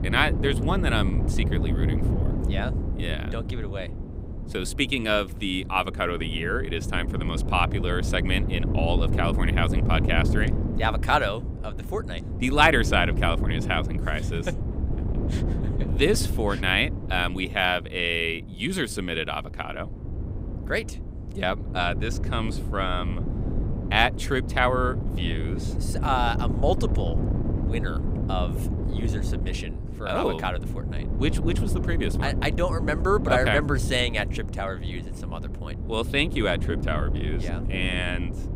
And I there's one that I'm secretly rooting for. Yeah. Yeah. Don't give it away. So speaking of the avocado of the year, it is time for the most popular segment in all of California housing podcastery: the avocado of the fortnight. The lighter side of California's housing crisis. this fortnight, um, we have a user submitted avocado. Great. Yep. Uh, this comes from at Trib Tower Views, uh, a multiple winner of user submission for Avocado oh. of the Fortnite. Which which was the previous one? I, I don't remember, but okay. I remember saying at Trib Tower Views at some other point. Well, thank you at Trib Tower Views. Yeah. And